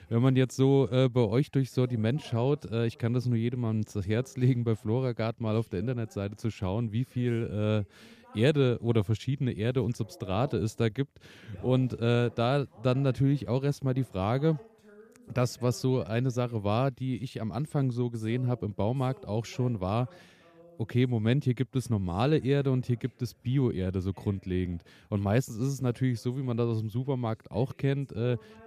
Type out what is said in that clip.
Wenn man jetzt so äh, bei euch durch Sortiment schaut, äh, ich kann das nur jedem ans Herz legen, bei FloraGard mal auf der Internetseite zu schauen, wie viel äh, Erde oder verschiedene Erde und Substrate es da gibt und äh, da dann natürlich auch erstmal die Frage, das was so eine Sache war, die ich am Anfang so gesehen habe im Baumarkt auch schon war, Okay, Moment. Hier gibt es normale Erde und hier gibt es Bio-Erde so grundlegend. Und meistens ist es natürlich so, wie man das aus dem Supermarkt auch kennt.